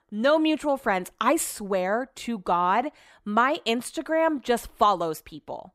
no mutual friends. I swear to God, my Instagram just follows people,